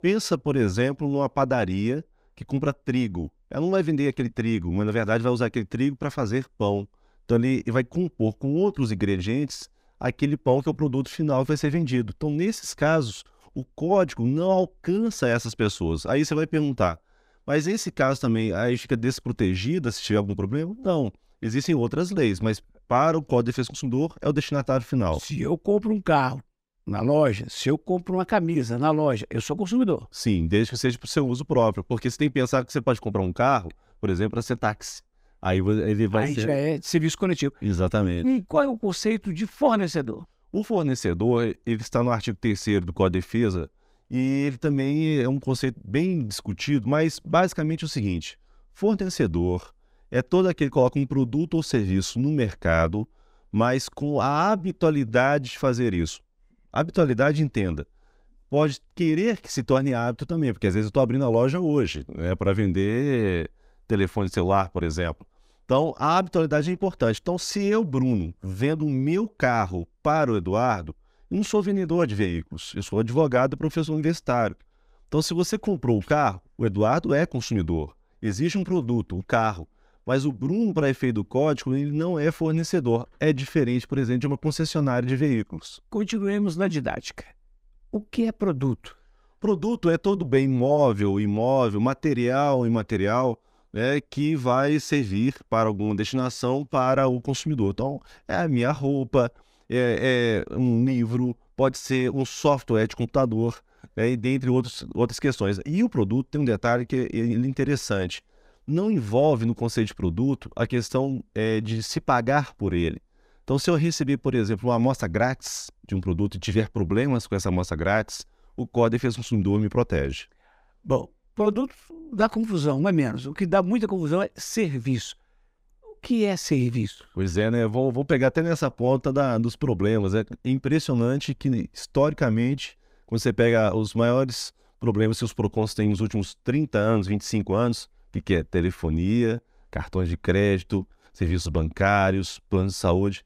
Pensa, por exemplo, numa padaria que compra trigo. Ela não vai vender aquele trigo, mas na verdade vai usar aquele trigo para fazer pão. Então, ele vai compor com outros ingredientes aquele pão que é o produto final que vai ser vendido. Então, nesses casos, o código não alcança essas pessoas. Aí você vai perguntar, mas esse caso também, aí fica desprotegida se tiver algum problema? Não, existem outras leis, mas para o Código de Defesa do Consumidor é o destinatário final. Se eu compro um carro na loja, se eu compro uma camisa na loja, eu sou consumidor? Sim, desde que seja para o seu uso próprio, porque você tem que pensar que você pode comprar um carro, por exemplo, para ser táxi. Aí ele vai ser. já ter... é de serviço coletivo. Exatamente. E, e qual é o conceito de fornecedor? O fornecedor, ele está no artigo 3 do Código de Defesa, e ele também é um conceito bem discutido, mas basicamente é o seguinte: fornecedor é todo aquele que coloca um produto ou serviço no mercado, mas com a habitualidade de fazer isso. A habitualidade, entenda. Pode querer que se torne hábito também, porque às vezes eu estou abrindo a loja hoje né, para vender telefone celular, por exemplo. Então, a habitualidade é importante. Então, se eu, Bruno, vendo o meu carro para o Eduardo, eu não sou vendedor de veículos, eu sou advogado e professor universitário. Então, se você comprou o um carro, o Eduardo é consumidor. Existe um produto, o um carro. Mas o Bruno, para efeito do código, ele não é fornecedor. É diferente, por exemplo, de uma concessionária de veículos. Continuemos na didática. O que é produto? Produto é todo bem: móvel, imóvel, material, imaterial. É, que vai servir para alguma destinação para o consumidor. Então, é a minha roupa, é, é um livro, pode ser um software de computador, e é, dentre outros, outras questões. E o produto tem um detalhe que é interessante: não envolve no conceito de produto a questão é, de se pagar por ele. Então, se eu receber, por exemplo, uma amostra grátis de um produto e tiver problemas com essa amostra grátis, o código de defesa do consumidor me protege. Bom... Produto dá confusão, não é menos. O que dá muita confusão é serviço. O que é serviço? Pois é, né? vou, vou pegar até nessa ponta da, dos problemas. É impressionante que, historicamente, quando você pega os maiores problemas que os PROCONS têm nos últimos 30 anos, 25 anos, que, que é telefonia, cartões de crédito, serviços bancários, planos de saúde,